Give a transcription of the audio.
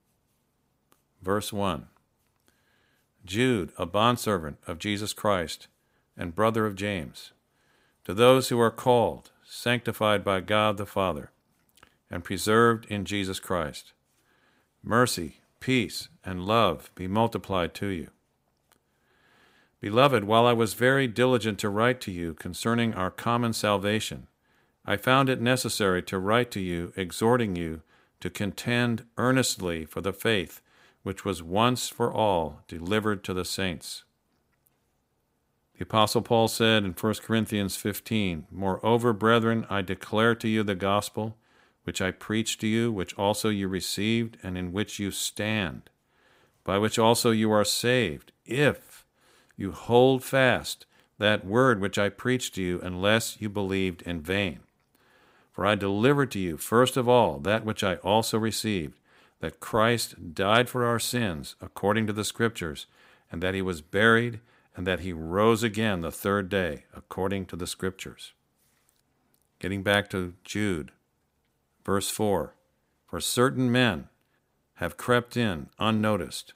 Verse one, Jude, a bondservant of Jesus Christ and brother of James, to those who are called sanctified by God, the father and preserved in Jesus Christ mercy, Peace and love be multiplied to you. Beloved, while I was very diligent to write to you concerning our common salvation, I found it necessary to write to you exhorting you to contend earnestly for the faith which was once for all delivered to the saints. The Apostle Paul said in 1 Corinthians 15 Moreover, brethren, I declare to you the gospel. Which I preached to you, which also you received, and in which you stand, by which also you are saved, if you hold fast that word which I preached to you, unless you believed in vain. For I delivered to you first of all that which I also received that Christ died for our sins, according to the Scriptures, and that he was buried, and that he rose again the third day, according to the Scriptures. Getting back to Jude. Verse 4 For certain men have crept in unnoticed,